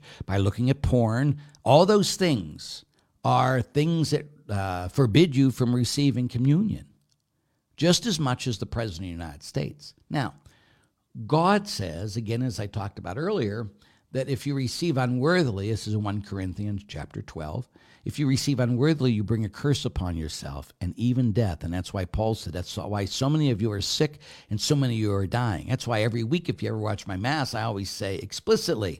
by looking at porn all those things are things that uh, forbid you from receiving communion just as much as the president of the united states now god says again as i talked about earlier that if you receive unworthily, this is 1 Corinthians chapter 12. If you receive unworthily, you bring a curse upon yourself and even death. And that's why Paul said. That's why so many of you are sick and so many of you are dying. That's why every week, if you ever watch my mass, I always say explicitly,